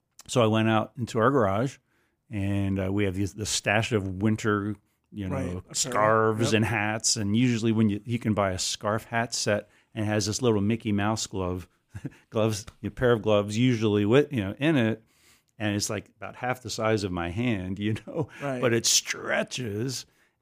So I went out into our garage, and uh, we have the stash of winter you right. know right. scarves right. Yep. and hats and usually when you you can buy a scarf hat set and it has this little mickey mouse glove gloves a pair of gloves usually with you know in it and it's like about half the size of my hand you know right. but it stretches